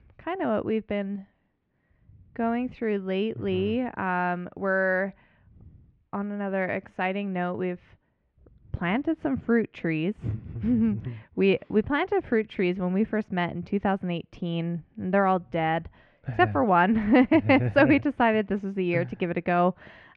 kind of what we've been going through lately. Um, we're on another exciting note. We've planted some fruit trees. we we planted fruit trees when we first met in 2018, and they're all dead except for one. so we decided this was the year to give it a go.